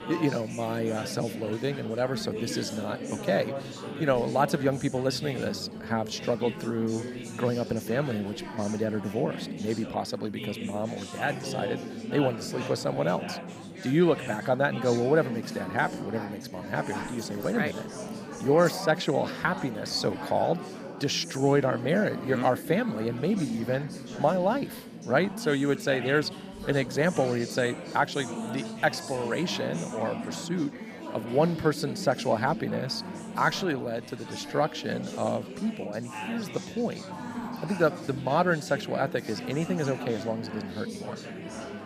you know my uh, self-loathing and whatever so this is not okay you know lots of young people listening to this have struggled through Growing up in a family in which mom and dad are divorced, maybe possibly because mom or dad decided they wanted to sleep with someone else. Do you look back on that and go, Well, whatever makes dad happy, whatever makes mom happy? Or do you say, Wait right. a minute, your sexual happiness, so called, destroyed our marriage, mm-hmm. our family, and maybe even my life, right? So you would say, There's an example where you'd say, Actually, the exploration or pursuit of one person's sexual happiness actually led to the destruction of people and here's the point i think the, the modern sexual ethic is anything is okay as long as it doesn't hurt anyone